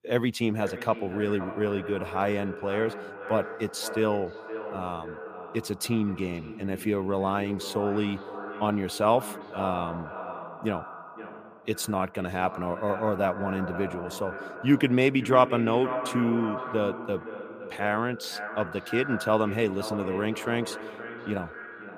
every team has a couple really really good high end players but it's still um it's a team game and if you're relying solely on yourself um you know it's not going to happen or, or or that one individual so you could maybe drop a note to the the parents of the kid and tell them hey listen to the ring shrinks you know